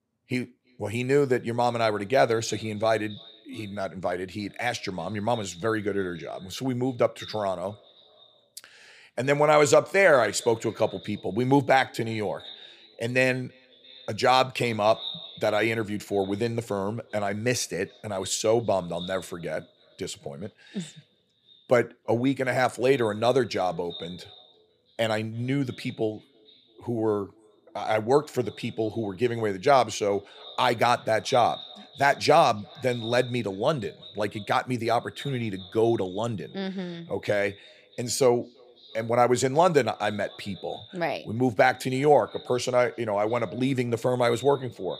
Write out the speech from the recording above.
he well he knew that your mom and I were together so he invited he not invited he asked your mom your mom was very good at her job so we moved up to Toronto and then when I was up there I spoke to a couple people we moved back to New York and then a job came up that I interviewed for within the firm and I missed it and I was so bummed I'll never forget Disappointment. But a week and a half later, another job opened, and I knew the people who were, I worked for the people who were giving away the job. So I got that job. That job then led me to London. Like it got me the opportunity to go to London. Mm-hmm. Okay. And so, and when I was in London, I met people. Right. We moved back to New York. A person I, you know, I went up leaving the firm I was working for.